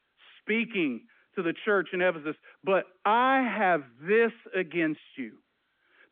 speaking to the church in Ephesus, but I have this against you